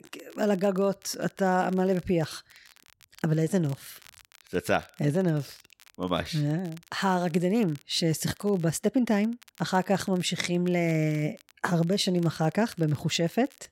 על הגגות, אתה מלא בפיח. אבל איזה נוף? איזה נוף. ממש. Yeah. הרקדנים ששיחקו בסטפינטיים אחר כך ממשיכים להרבה שנים אחר כך במחושפת.